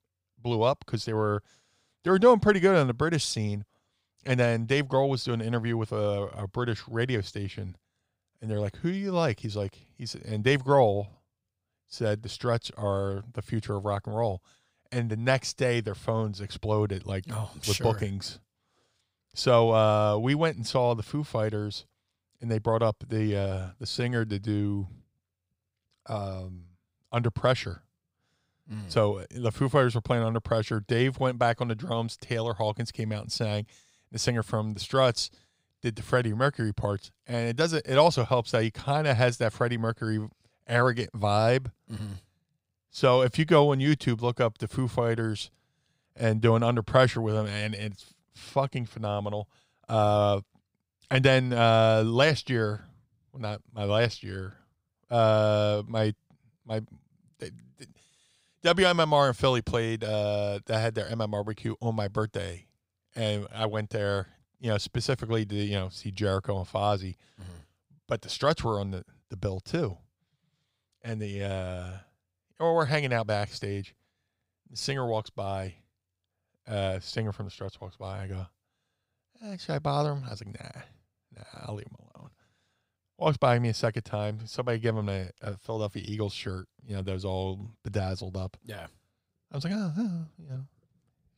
blew up because they were they were doing pretty good on the British scene. And then Dave Grohl was doing an interview with a, a British radio station, and they're like, "Who do you like?" He's like, "He's and Dave Grohl said the Struts are the future of rock and roll." And the next day, their phones exploded like oh, with sure. bookings. So uh, we went and saw the Foo Fighters, and they brought up the uh, the singer to do um, "Under Pressure." Mm. So the Foo Fighters were playing "Under Pressure." Dave went back on the drums. Taylor Hawkins came out and sang. The singer from the Struts did the Freddie Mercury parts, and it doesn't. It also helps that he kind of has that Freddie Mercury arrogant vibe. Mm-hmm. So if you go on YouTube, look up the Foo Fighters and doing "Under Pressure" with them, and, and it's fucking phenomenal uh and then uh last year well not my last year uh my my the in philly played uh they had their MMRBQ barbecue on my birthday and i went there you know specifically to you know see jericho and Fozzie. Mm-hmm. but the struts were on the the bill too and the uh or oh, we're hanging out backstage the singer walks by a uh, singer from the stress walks by. I go, eh, Should I bother him? I was like, Nah, nah, I'll leave him alone. Walks by me a second time. Somebody gave him a, a Philadelphia Eagles shirt, you know, that was all bedazzled up. Yeah. I was like, Oh, uh, you know,